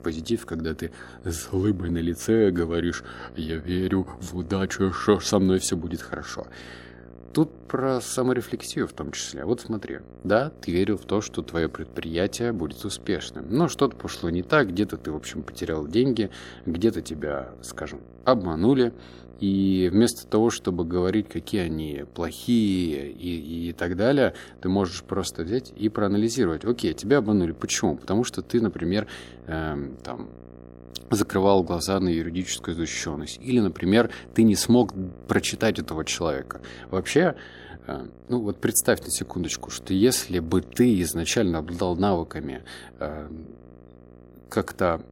позитив, когда ты с улыбой на лице говоришь «Я верю в удачу, что со мной все будет хорошо». Тут про саморефлексию в том числе. Вот смотри. Да, ты верил в то, что твое предприятие будет успешным. Но что-то пошло не так. Где-то ты, в общем, потерял деньги. Где-то тебя, скажем, обманули. И вместо того, чтобы говорить, какие они плохие и, и так далее, ты можешь просто взять и проанализировать. Окей, тебя обманули. Почему? Потому что ты, например, эм, там закрывал глаза на юридическую защищенность. Или, например, ты не смог прочитать этого человека. Вообще, ну вот представь на секундочку, что если бы ты изначально обладал навыками как-то